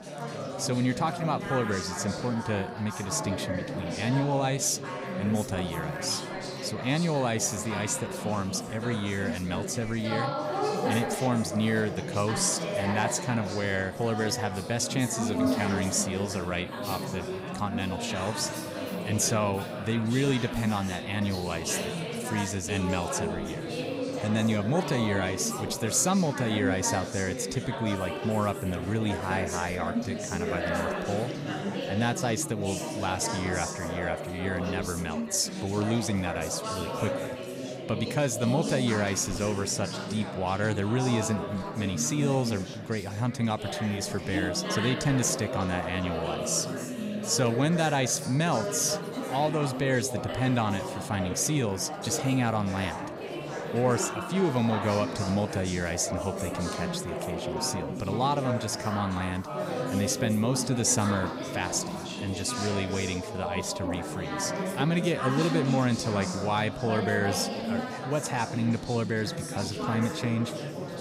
So when you're talking about polar bears, it's important to make a distinction between annual ice and multi year ice. So annual ice is the ice that forms every year and melts every year. And it forms near the coast. And that's kind of where polar bears have the best chances of encountering seals, are right off the continental shelves. And so they really depend on that annual ice that freezes and melts every year. And then you have multi year ice, which there's some multi year ice out there. It's typically like more up in the really high, high Arctic, kind of by the North Pole. And that's ice that will last year after year after year and never melts. But we're losing that ice really quickly. But because the multi year ice is over such deep water, there really isn't many seals or great hunting opportunities for bears. So they tend to stick on that annual ice. So when that ice melts, all those bears that depend on it for finding seals just hang out on land. Or a few of them will go up to the multi year ice and hope they can catch the occasional seal. But a lot of them just come on land and they spend most of the summer fasting and just really waiting for the ice to refreeze. I'm gonna get a little bit more into like why polar bears are what's happening to polar bears because of climate change.